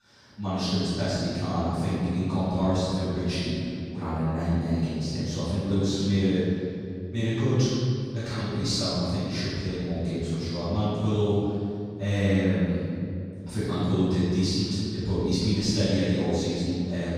managed him as best he can. I think, in comparison, I think Richie would have had a nightmare against him. So I think Lewis has made a made a good account of his selling. I think he should play in more games for sure. Manquillo. Um, I think Manquillo did decent, but he's been a steady Eddie all season, uh,